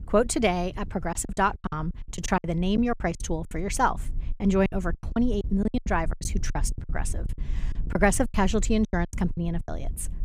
Quote today at progressive.com to try the name your price tool for yourself and join over 28 million drivers who trust Progressive, Progressive Casualty Insurance Company and Affiliates,